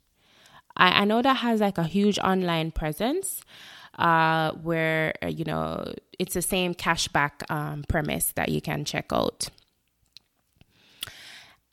I, I know that has like a huge online presence, uh, where you know it's the same cashback um premise that you can check out.